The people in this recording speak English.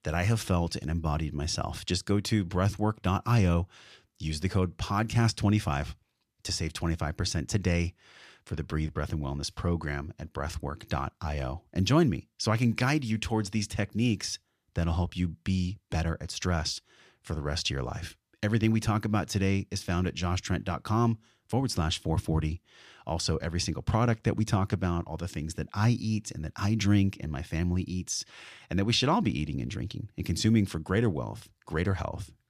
that I have felt and embodied myself. Just go to breathwork.io, use the code podcast25 to save 25% today for the Breathe, Breath, and Wellness program at breathwork.io and join me so I can guide you towards these techniques. That'll help you be better at stress for the rest of your life. Everything we talk about today is found at joshtrent.com forward slash four forty. Also, every single product that we talk about, all the things that I eat and that I drink, and my family eats, and that we should all be eating and drinking and consuming for greater wealth, greater health,